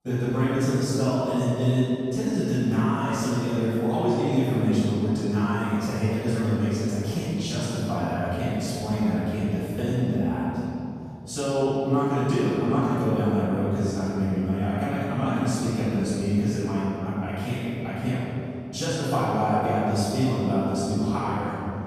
the the brain that's in the skull and it and it tends to deny some of the other we're always getting information but we're denying it and say hey that doesn't really make sense. I can't justify that. I can't explain that. I can't defend that. So I'm not going to do it. I'm not going to go down that road because it's not going to make me money. I am not I'm not going to speak up in this meeting because it might I, I can't I can't justify why I've got this feeling about this new hire.